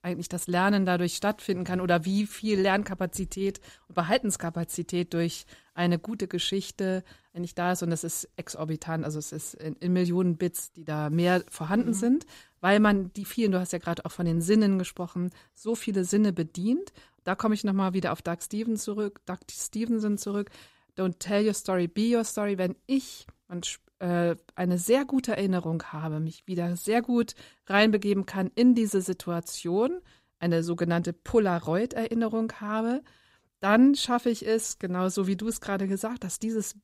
eigentlich das Lernen dadurch stattfinden kann oder wie viel Lernkapazität und Behaltenskapazität durch eine gute Geschichte eigentlich da ist und das ist exorbitant, also es ist in, in Millionen Bits, die da mehr vorhanden mhm. sind. Weil man die vielen, du hast ja gerade auch von den Sinnen gesprochen, so viele Sinne bedient. Da komme ich nochmal wieder auf Doug Stevens zurück, Doug Stevenson zurück. Don't tell your story, be your story, wenn ich, man sp- eine sehr gute Erinnerung habe, mich wieder sehr gut reinbegeben kann in diese Situation, eine sogenannte Polaroid-Erinnerung habe, dann schaffe ich es, genauso wie du es gerade gesagt hast, dieses